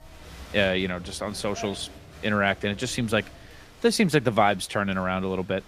uh, you know, just on socials interacting. It just seems like this seems like the vibes turning around a little bit.